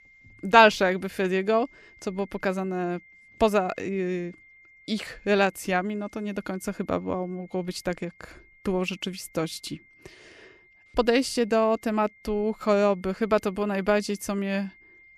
dalsza jakby Frediego, co było pokazane poza ich relacjami, no to nie do końca chyba było, mogło być tak, jak było w rzeczywistości. Podejście do tematu choroby chyba to było najbardziej, co mnie